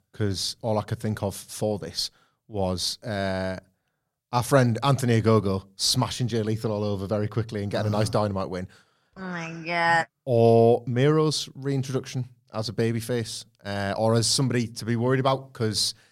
cuz all i could think of for this was uh, our friend anthony Gogo smashing Jay Lethal all over very quickly and getting oh. a nice dynamite win Oh my god or miro's reintroduction as a baby face uh, or as somebody to be worried about cuz